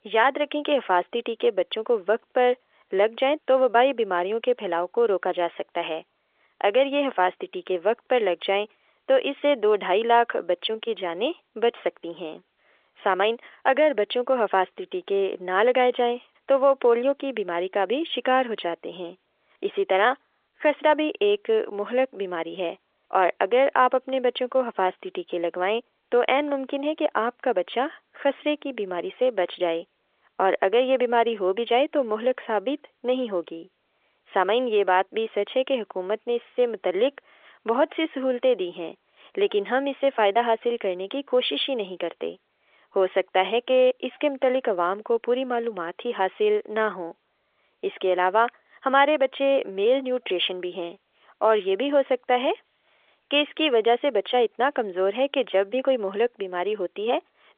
یاد رکھیں کہ حفاظتی ٹیکے بچوں کو وقت پر لگ جائیں تو وبائی بیماریوں کے پھیلاؤ کو روکا جا سکتا ہے اگر یہ حفاظتی ٹیکے وقت پر لگ جائیں تو اس سے دو ڈھائی لاکھ بچوں کی جانیں بچ سکتی ہیں سامعین اگر بچوں کو حفاظتی ٹیکے نہ لگائے جائیں تو وہ پولیو کی بیماری کا بھی شکار ہو جاتے ہیں اسی طرح خسرہ بھی ایک مہلک بیماری ہے اور اگر آپ اپنے بچوں کو حفاظتی ٹیکے لگوائیں تو ع ممکن ہے کہ آپ کا بچہ خسرے کی بیماری سے بچ جائے اور اگر یہ بیماری ہو بھی جائے تو مہلک ثابت نہیں ہوگی سامعین یہ بات بھی سچ ہے کہ حکومت نے اس سے متعلق بہت سی سہولتیں دی ہیں لیکن ہم اسے اس فائدہ حاصل کرنے کی کوشش ہی نہیں کرتے ہو سکتا ہے کہ اس کے متعلق عوام کو پوری معلومات ہی حاصل نہ ہوں اس کے علاوہ ہمارے بچے میل نیوٹریشن بھی ہیں اور یہ بھی ہو سکتا ہے کہ اس کی وجہ سے بچہ اتنا کمزور ہے کہ جب بھی کوئی مہلک بیماری ہوتی ہے